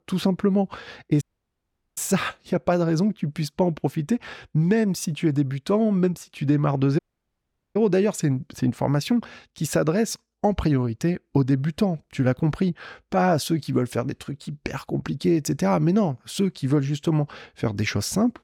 tout simplement et ça il n'y a pas de raison que tu puisses pas en profiter même si tu es débutant même si tu démarres de zéro. D'ailleurs, c'est une, c'est une formation qui s'adresse en priorité aux débutants, tu l'as compris. Pas à ceux qui veulent faire des trucs hyper compliqués, etc. Mais non, ceux qui veulent justement faire des choses